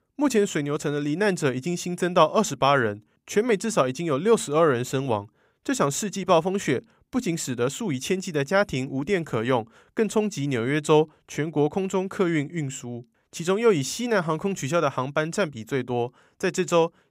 目前水牛城的罹难者已经新增到二十八人，全美至少已经有六十二人身亡。这场世纪暴风雪。不仅使得数以千计的家庭无电可用，更冲击纽约州全国空中客运运输。其中又以西南航空取消的航班占比最多。在这周